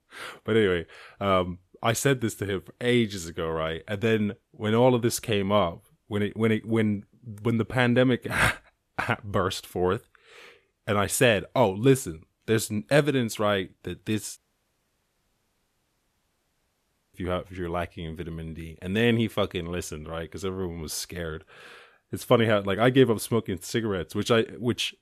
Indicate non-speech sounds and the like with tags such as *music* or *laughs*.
*laughs* but anyway um I said this to him ages ago, right? And then when all of this came up, when it, when it, when, when the pandemic *laughs* burst forth, and I said, "Oh, listen, there's evidence, right, that this, if you have if you're lacking in vitamin D." And then he fucking listened, right? Because everyone was scared. It's funny how, like, I gave up smoking cigarettes, which I, which